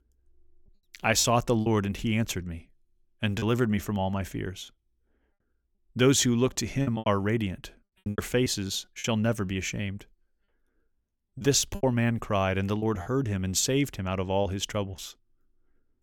I sought the Lord, and He answered me, and delivered me from all my fears. Those who look to Him are radiant, and their faces shall never be ashamed. This poor man cried, and the Lord heard him, and saved him out of all his troubles.